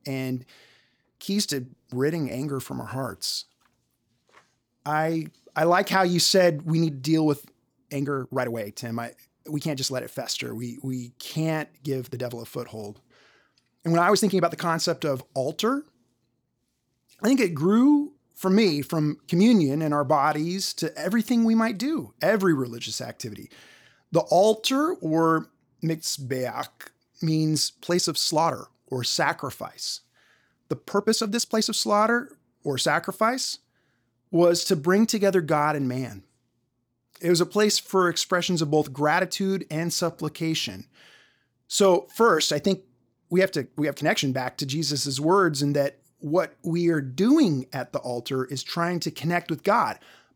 And Keys to ridding anger from our hearts. I, I like how you said we need to deal with anger right away, Tim. I, we can't just let it fester. We, we can't give the devil a foothold. And when I was thinking about the concept of altar, I think it grew for me from communion in our bodies to everything we might do, every religious activity. The altar or mitzbeach means place of slaughter or sacrifice the purpose of this place of slaughter or sacrifice was to bring together god and man it was a place for expressions of both gratitude and supplication so first i think we have to we have connection back to jesus' words in that what we are doing at the altar is trying to connect with god